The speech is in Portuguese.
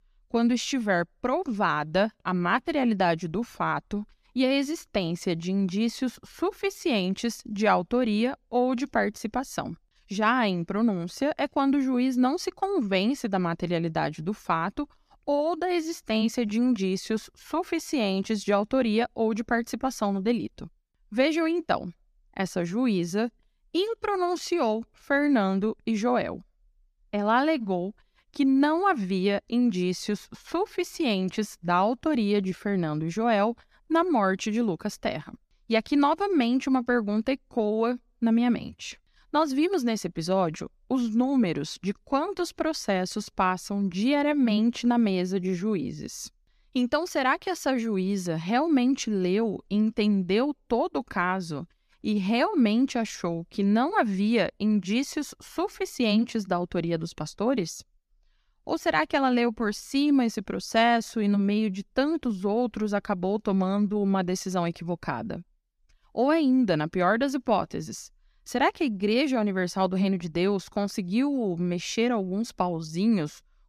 quando estiver provada a materialidade do fato e a existência de indícios suficientes de autoria ou de participação. Já em pronúncia é quando o juiz não se convence da materialidade do fato ou da existência de indícios suficientes de autoria ou de participação no delito. Vejam então, essa juíza impronunciou Fernando e Joel. Ela alegou que não havia indícios suficientes da autoria de Fernando e Joel na morte de Lucas Terra. E aqui novamente uma pergunta ecoa na minha mente. Nós vimos nesse episódio os números de quantos processos passam diariamente na mesa de juízes. Então, será que essa juíza realmente leu e entendeu todo o caso? E realmente achou que não havia indícios suficientes da autoria dos pastores? Ou será que ela leu por cima esse processo e, no meio de tantos outros, acabou tomando uma decisão equivocada? Ou ainda, na pior das hipóteses,? Será que a Igreja Universal do Reino de Deus conseguiu mexer alguns pauzinhos,